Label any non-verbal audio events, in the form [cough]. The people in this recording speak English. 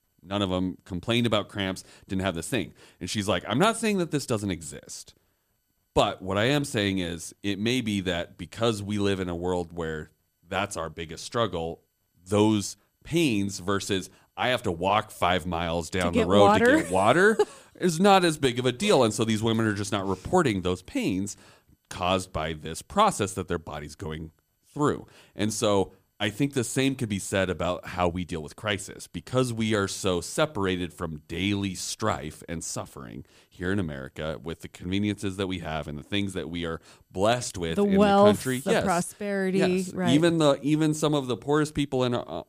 None of them complained about cramps; didn't have this thing. And she's like, I'm not saying that this doesn't exist. But what I am saying is, it may be that because we live in a world where that's our biggest struggle, those pains versus I have to walk five miles down the road water. to get water [laughs] is not as big of a deal. And so these women are just not reporting those pains caused by this process that their body's going through. And so. I think the same could be said about how we deal with crisis, because we are so separated from daily strife and suffering here in America, with the conveniences that we have and the things that we are blessed with—the wealth, the, country. the yes. prosperity. Yes. Right. even the even some of the poorest people in our,